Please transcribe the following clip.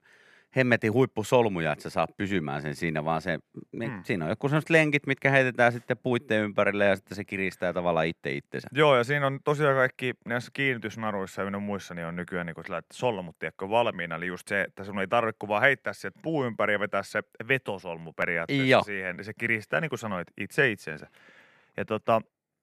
hemmetin huippusolmuja, että sä saat pysymään sen siinä, vaan se, mm. siinä on joku sellaiset lenkit, mitkä heitetään sitten puitteen ympärille ja sitten se kiristää tavallaan itse itsensä. Joo, ja siinä on tosiaan kaikki näissä kiinnitysnaruissa ja minun muissa, niin on nykyään niin sillä, että solmut valmiina, eli just se, että sinun ei tarvitse kuin vaan heittää se puu ympäri ja vetää se vetosolmu periaatteessa Joo. siihen, niin se kiristää, niin kuin sanoit, itse itsensä. Ja tota,